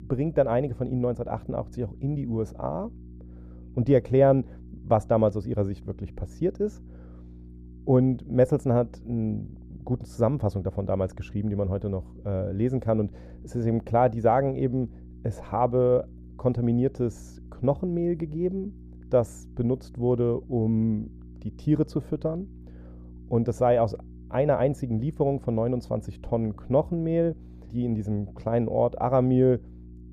bringt dann einige von ihnen 1988 auch in die USA. Und die erklären, was damals aus ihrer Sicht wirklich passiert ist. Und Messelsen hat eine gute Zusammenfassung davon damals geschrieben, die man heute noch äh, lesen kann. Und es ist eben klar, die sagen eben, es habe kontaminiertes Knochenmehl gegeben, das benutzt wurde, um die Tiere zu füttern. Und das sei aus einer einzigen Lieferung von 29 Tonnen Knochenmehl, die in diesem kleinen Ort Aramil